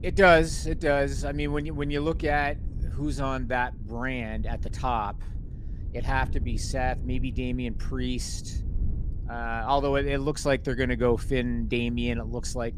it does it does i mean when you when you look at who's on that brand at the top it have to be seth maybe damien priest uh although it, it looks like they're gonna go finn damien it looks